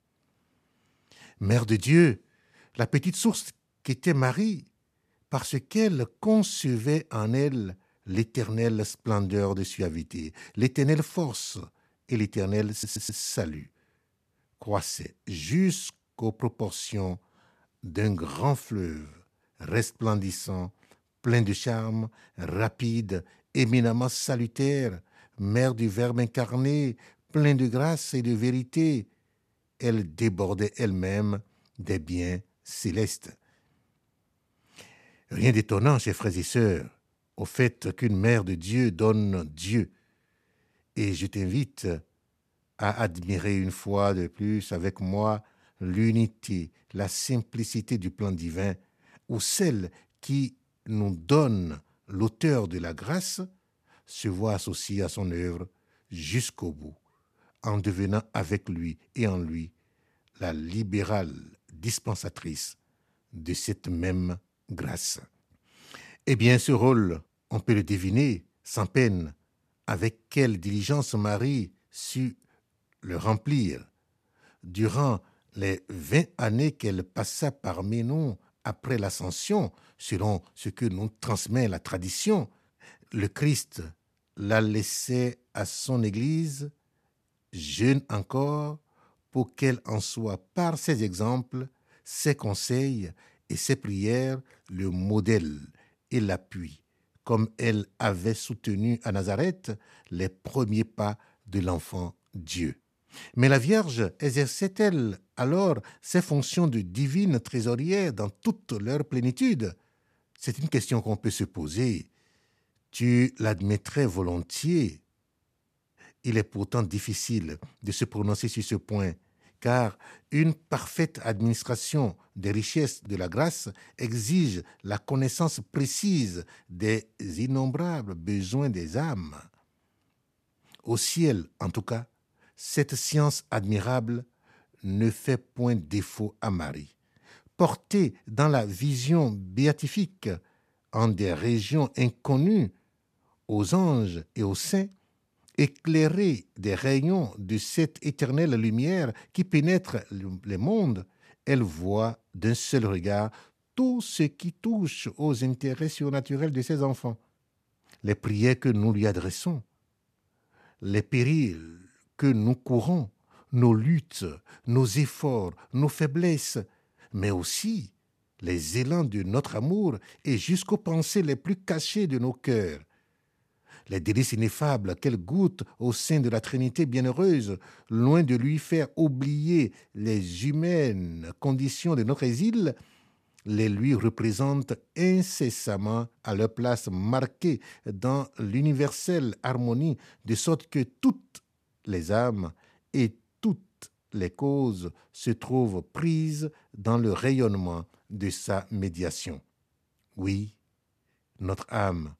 Mère de Dieu, la petite source qui était Marie, parce qu'elle concevait en elle l'éternelle splendeur de suavité, l'éternelle force et l'éternel salut, croissait jusqu'aux proportions d'un grand fleuve resplendissant, plein de charme, rapide, éminemment salutaire, mère du Verbe incarné, pleine de grâce et de vérité, elle débordait elle-même des biens célestes. Rien d'étonnant, chers frères et sœurs, au fait qu'une mère de Dieu donne Dieu. Et je t'invite à admirer une fois de plus avec moi l'unité, la simplicité du plan divin, où celle qui nous donne l'auteur de la grâce se voit associée à son œuvre jusqu'au bout en devenant avec lui et en lui la libérale dispensatrice de cette même grâce. Eh bien ce rôle, on peut le deviner sans peine, avec quelle diligence Marie sut le remplir. Durant les vingt années qu'elle passa parmi nous après l'Ascension, selon ce que nous transmet la tradition, le Christ la laissait à son Église. Jeune encore pour qu'elle en soit par ses exemples, ses conseils et ses prières le modèle et l'appui, comme elle avait soutenu à Nazareth les premiers pas de l'enfant Dieu. Mais la Vierge exerçait-elle alors ses fonctions de divine trésorière dans toute leur plénitude C'est une question qu'on peut se poser. Tu l'admettrais volontiers. Il est pourtant difficile de se prononcer sur ce point, car une parfaite administration des richesses de la grâce exige la connaissance précise des innombrables besoins des âmes. Au ciel, en tout cas, cette science admirable ne fait point défaut à Marie. Portée dans la vision béatifique, en des régions inconnues, aux anges et aux saints, éclairée des rayons de cette éternelle lumière qui pénètre le mondes, elle voit d'un seul regard tout ce qui touche aux intérêts surnaturels de ses enfants, les prières que nous lui adressons, les périls que nous courons, nos luttes, nos efforts, nos faiblesses, mais aussi les élans de notre amour et jusqu'aux pensées les plus cachées de nos cœurs, les délices ineffables qu'elle goûte au sein de la Trinité bienheureuse, loin de lui faire oublier les humaines conditions de notre exil, les lui représentent incessamment à leur place marquée dans l'universelle harmonie, de sorte que toutes les âmes et toutes les causes se trouvent prises dans le rayonnement de sa médiation. Oui, notre âme.